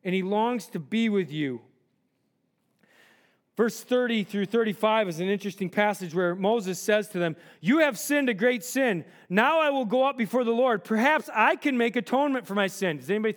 and he longs to be with you. Verse 30 through 35 is an interesting passage where Moses says to them, You have sinned a great sin. Now I will go up before the Lord. Perhaps I can make atonement for my sin. Does anybody